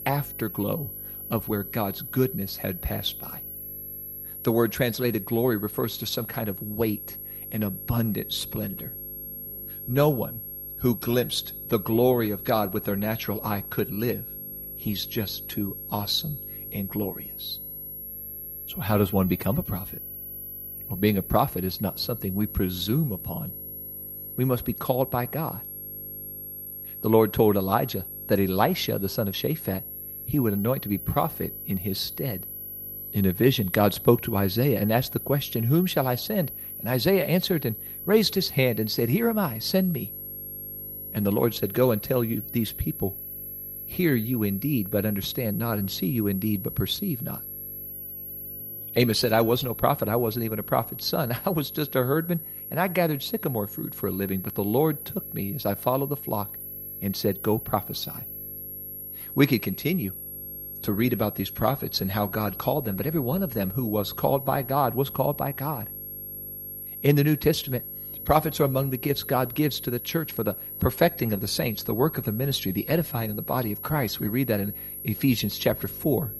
afterglow of where God's goodness had passed by. The word translated glory refers to some kind of weight and abundant splendor. No one who glimpsed the glory of God with their natural eye could live. He's just too awesome and glorious. So, how does one become a prophet? Well, being a prophet is not something we presume upon. We must be called by God. The Lord told Elijah that Elisha, the son of Shaphat, he would anoint to be prophet in his stead. In a vision, God spoke to Isaiah and asked the question, Whom shall I send? And Isaiah answered and raised his hand and said, Here am I, send me. And the Lord said, Go and tell you these people, hear you indeed, but understand not, and see you indeed, but perceive not. Amos said, I was no prophet. I wasn't even a prophet's son. I was just a herdman, and I gathered sycamore fruit for a living. But the Lord took me as I followed the flock and said, Go prophesy. We could continue. To read about these prophets and how God called them, but every one of them who was called by God was called by God. In the New Testament, prophets are among the gifts God gives to the church for the perfecting of the saints, the work of the ministry, the edifying of the body of Christ. We read that in Ephesians chapter four,